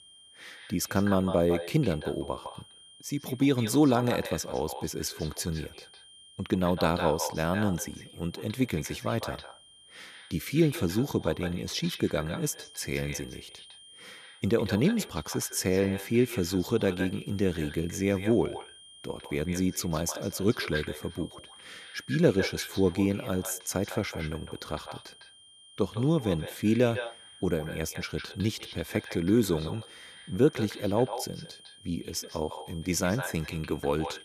Dies kann man bei Kindern beobachten. Sie probieren so lange etwas aus, bis es funktioniert. Und genau daraus lernen sie und entwickeln sich weiter. Die vielen Versuche, bei denen es schiefgegangen ist, zählen sie nicht. In der Unternehmenspraxis zählen Fehlversuche dagegen in der Regel sehr wohl. Dort werden sie zumeist als Rückschläge verbucht, spielerisches Vorgehen als Zeitverschwendung betrachtet. Doch nur wenn Fehler oder im ersten Schritt nicht perfekte Lösungen wirklich erlaubt sind, wie es auch im Design-Thinking gewollt